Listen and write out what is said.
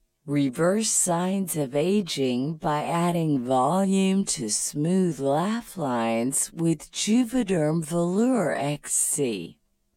Reverse signs of aging by adding volume to smooth laugh lines with Juvederm Volure XC.